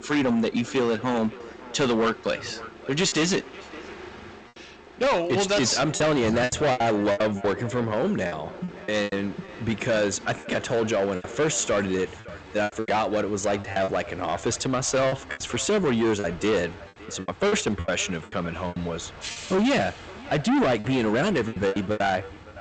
freedom that you feel at home to the workplace there just isn't no, well it's, that's it's, I'm telling you and that's why I love working from home now. And because I think I told y'all when I first started it that I forgot what it was like to have like an office to myself cuz for several years I did. And so my first impression of coming home was, "Oh yeah, I do like being around everybody, but I